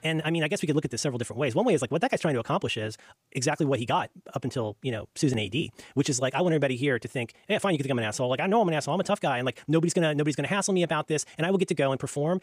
and i mean i guess we could look at this several different ways one way is like what that guy's trying to accomplish is exactly what he got up until you know susan ad which is like i want everybody here to think yeah hey, fine you can think i'm an asshole like i know i'm an asshole i'm a tough guy and like nobody's gonna nobody's gonna hassle me about this and i will get to go and perform